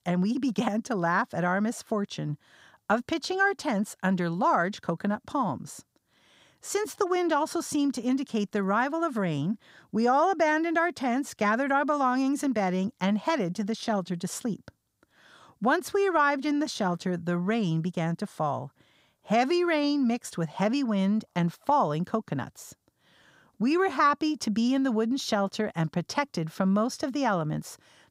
and we began to laugh at our misfortune of pitching our tents under large coconut palms. Since the wind also seemed to indicate the arrival of rain, we all abandoned our tents, gathered our belongings and bedding, and headed to the shelter to sleep. Once we arrived in the shelter, the rain began to fall. Heavy rain mixed with heavy wind and falling coconuts. We were happy to be in the wooden shelter and protected from most of the elements